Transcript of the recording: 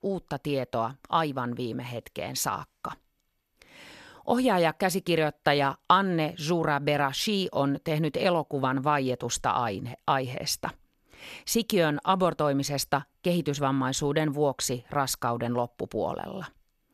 uutta tietoa aivan viime hetkeen saakka. Ohjaaja-käsikirjoittaja Anne Zura Berashi on tehnyt elokuvan vaietusta aihe- aiheesta. Sikiön abortoimisesta kehitysvammaisuuden vuoksi raskauden loppupuolella.